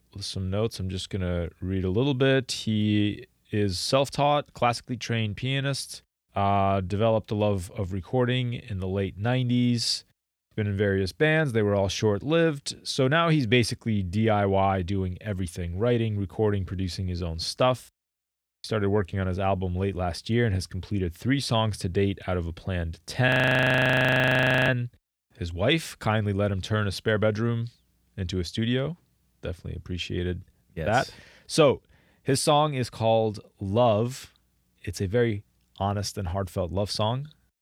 with some notes i'm just gonna read a little bit he is self-taught classically trained pianist uh, developed a love of recording in the late 90s. Been in various bands. They were all short lived. So now he's basically DIY doing everything writing, recording, producing his own stuff. Started working on his album late last year and has completed three songs to date out of a planned 10. His wife kindly let him turn a spare bedroom into a studio. Definitely appreciated yes. that. So his song is called Love. It's a very honest and heartfelt love song.